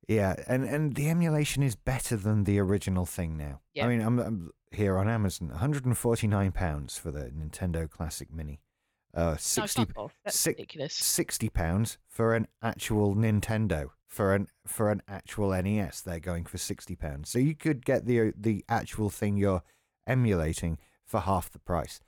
yeah and, and the emulation is better than the original thing now. Yeah. I mean I'm, I'm here on Amazon 149 pounds for the Nintendo Classic Mini. Uh 60 no, That's si- ridiculous. 60 pounds for an actual Nintendo for an for an actual NES they're going for 60 pounds. So you could get the the actual thing you're emulating for half the price.